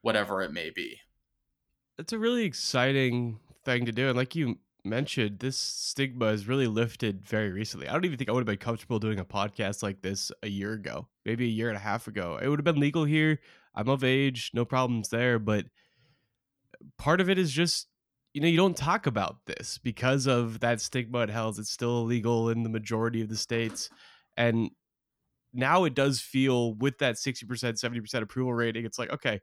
whatever it may be. It's a really exciting thing to do. And like you mentioned, this stigma has really lifted very recently. I don't even think I would have been comfortable doing a podcast like this a year ago, maybe a year and a half ago. It would have been legal here. I'm of age, no problems there. But part of it is just, you know you don't talk about this because of that stigma it hells it's still illegal in the majority of the states and now it does feel with that 60% 70% approval rating it's like okay